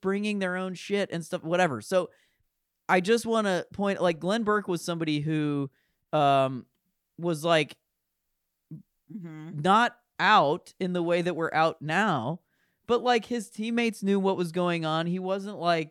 bringing their own shit and stuff whatever so, I just want to point like Glenn Burke was somebody who um was like mm-hmm. not out in the way that we're out now but like his teammates knew what was going on he wasn't